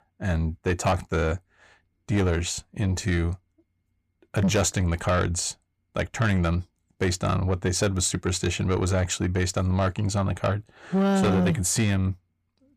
And they talked the dealers into adjusting mm. the cards, like turning them based on what they said was superstition, but was actually based on the markings on the card Whoa. so that they could see them